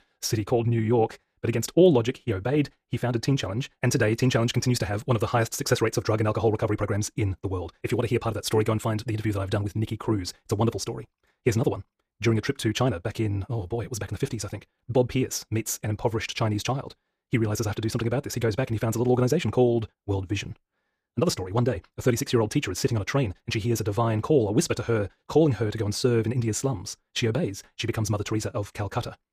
city called New York, but against all logic, he obeyed. He founded Teen Challenge, and today, Teen Challenge continues to have one of the highest success rates of drug and alcohol recovery programs in the world. If you want to hear part of that story, go and find the interview that I've done with Nikki Cruz. It's a wonderful story. Here's another one. During a trip to China back in, oh boy, it was back in the 50s, I think, Bob Pierce meets an impoverished Chinese child. He realizes I have to do something about this. He goes back and he founds a little organization called World Vision. Another story. One day, a 36-year-old teacher is sitting on a train and she hears a divine call, a whisper to her, calling her to go and serve in India's slums. She obeys. She becomes Mother Teresa of Calcutta.